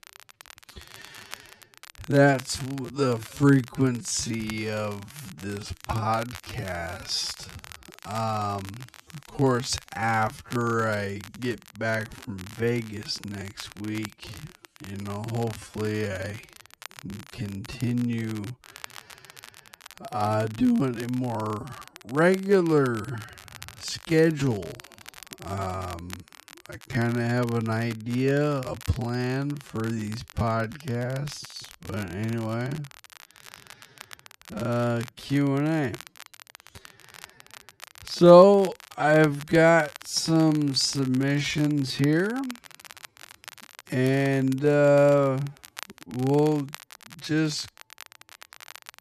that's the frequency of this podcast um, of course after i get back from vegas next week you know hopefully i can continue uh, doing a more regular schedule um, i kind of have an idea a plan for these podcasts but anyway uh, q&a so i've got some submissions here and uh, we'll just